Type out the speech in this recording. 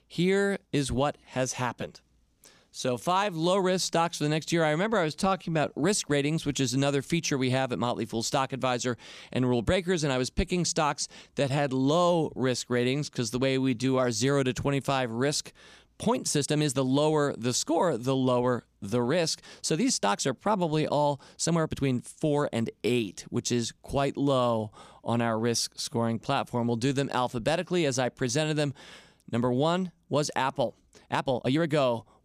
here is what has happened. So, five low risk stocks for the next year. I remember I was talking about risk ratings, which is another feature we have at Motley Fool Stock Advisor and Rule Breakers. And I was picking stocks that had low risk ratings because the way we do our zero to 25 risk point system is the lower the score, the lower the risk. So, these stocks are probably all somewhere between four and eight, which is quite low on our risk scoring platform. We'll do them alphabetically as I presented them. Number one was Apple. Apple, a year ago,